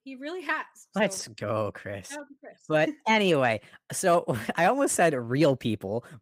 he really has so. let's go chris. chris but anyway so i almost said real people